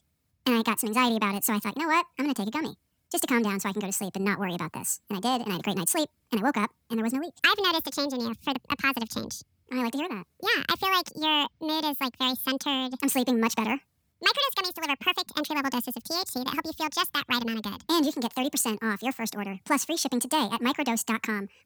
And I got some anxiety about it. So I thought, you know what? I'm going to take a gummy just to calm down so I can go to sleep and not worry about this. And I did. And I had a great night's sleep and I woke up and there was no leak. I've noticed a change in you for the, a positive change. I like to hear that. Yeah, I feel like your mood is like very centered. I'm sleeping much better. Microdose gummies deliver perfect entry level doses of THC that help you feel just that right amount of good. And you can get 30% off your first order plus free shipping today at microdose.com